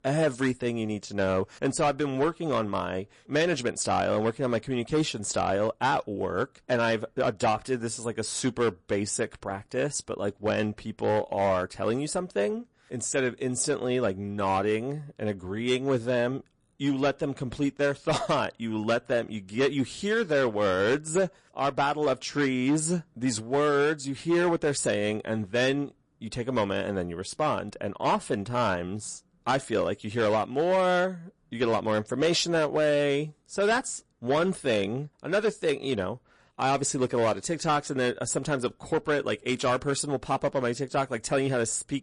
everything you need to know and so i've been working on my management style and working on my communication style at work and i've adopted this is like a super basic practice but like when people are telling you something instead of instantly like nodding and agreeing with them you let them complete their thought. You let them, you get, you hear their words. Our battle of trees, these words, you hear what they're saying, and then you take a moment and then you respond. And oftentimes, I feel like you hear a lot more, you get a lot more information that way. So that's one thing. Another thing, you know. I obviously look at a lot of TikToks, and there sometimes a corporate like HR person will pop up on my TikTok, like telling you how to